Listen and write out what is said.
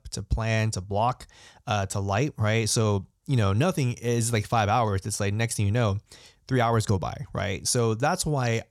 to plan to block uh to light right so you know nothing is like five hours it's like next thing you know three hours go by right so that's why